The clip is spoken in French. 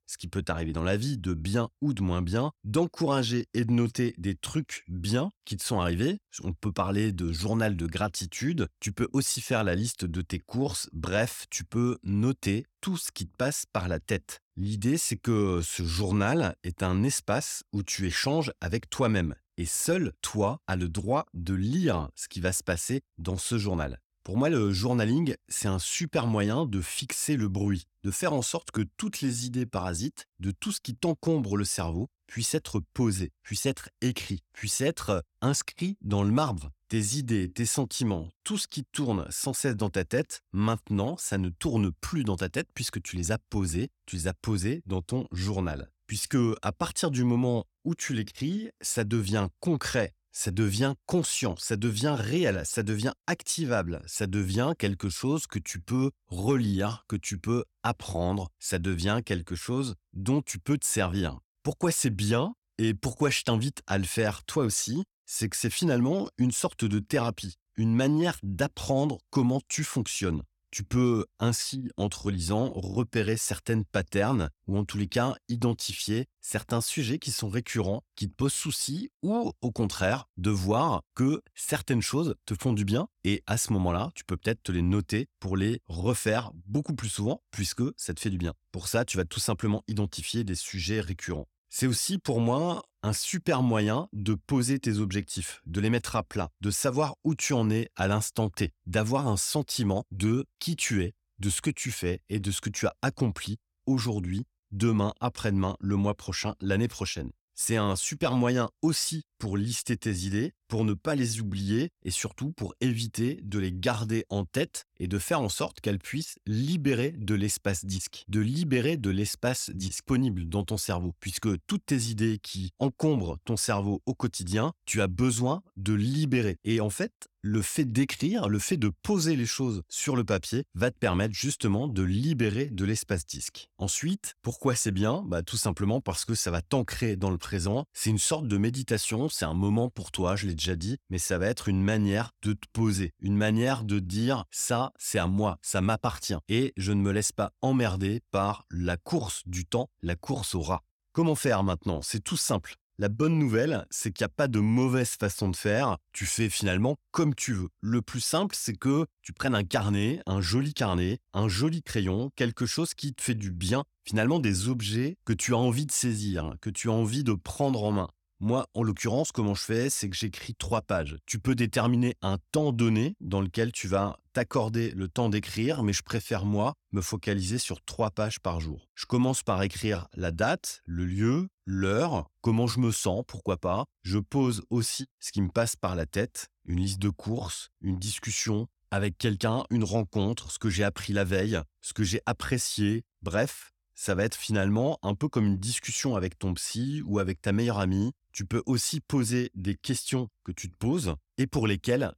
ce qui peut arriver dans la vie de bien ou de moins bien. D'encourager et de noter des trucs bien. Qui te sont arrivés on peut parler de journal de gratitude tu peux aussi faire la liste de tes courses bref tu peux noter tout ce qui te passe par la tête l'idée c'est que ce journal est un espace où tu échanges avec toi même et seul toi a le droit de lire ce qui va se passer dans ce journal pour moi le journaling, c'est un super moyen de fixer le bruit, de faire en sorte que toutes les idées parasites, de tout ce qui t'encombre le cerveau, puisse être posé, puisse être écrit, puisse être inscrit dans le marbre. Tes idées, tes sentiments, tout ce qui tourne sans cesse dans ta tête, maintenant ça ne tourne plus dans ta tête puisque tu les as posées, tu les as posées dans ton journal. Puisque à partir du moment où tu l'écris, ça devient concret. Ça devient conscient, ça devient réel, ça devient activable, ça devient quelque chose que tu peux relire, que tu peux apprendre, ça devient quelque chose dont tu peux te servir. Pourquoi c'est bien, et pourquoi je t'invite à le faire toi aussi, c'est que c'est finalement une sorte de thérapie, une manière d'apprendre comment tu fonctionnes. Tu peux ainsi, entre lisant, repérer certaines patterns ou en tous les cas identifier certains sujets qui sont récurrents, qui te posent souci ou au contraire de voir que certaines choses te font du bien. Et à ce moment-là, tu peux peut-être te les noter pour les refaire beaucoup plus souvent puisque ça te fait du bien. Pour ça, tu vas tout simplement identifier des sujets récurrents. C'est aussi pour moi un super moyen de poser tes objectifs, de les mettre à plat, de savoir où tu en es à l'instant T, d'avoir un sentiment de qui tu es, de ce que tu fais et de ce que tu as accompli aujourd'hui, demain, après-demain, le mois prochain, l'année prochaine. C'est un super moyen aussi pour lister tes idées, pour ne pas les oublier et surtout pour éviter de les garder en tête et de faire en sorte qu'elles puissent libérer de l'espace disque, de libérer de l'espace disponible dans ton cerveau. Puisque toutes tes idées qui encombrent ton cerveau au quotidien, tu as besoin de libérer. Et en fait, le fait d'écrire, le fait de poser les choses sur le papier va te permettre justement de libérer de l'espace disque. Ensuite, pourquoi c'est bien? Bah, tout simplement parce que ça va t'ancrer dans le présent. C'est une sorte de méditation, c'est un moment pour toi, je l'ai déjà dit, mais ça va être une manière de te poser, une manière de dire ça, c'est à moi, ça m'appartient et je ne me laisse pas emmerder par la course du temps, la course au rat. Comment faire maintenant? C'est tout simple. La bonne nouvelle, c'est qu'il n'y a pas de mauvaise façon de faire. Tu fais finalement comme tu veux. Le plus simple, c'est que tu prennes un carnet, un joli carnet, un joli crayon, quelque chose qui te fait du bien. Finalement, des objets que tu as envie de saisir, que tu as envie de prendre en main. Moi, en l'occurrence, comment je fais, c'est que j'écris trois pages. Tu peux déterminer un temps donné dans lequel tu vas t'accorder le temps d'écrire, mais je préfère, moi, me focaliser sur trois pages par jour. Je commence par écrire la date, le lieu l'heure, comment je me sens, pourquoi pas. Je pose aussi ce qui me passe par la tête, une liste de courses, une discussion avec quelqu'un, une rencontre, ce que j'ai appris la veille, ce que j'ai apprécié. Bref, ça va être finalement un peu comme une discussion avec ton psy ou avec ta meilleure amie. Tu peux aussi poser des questions que tu te poses et pour lesquelles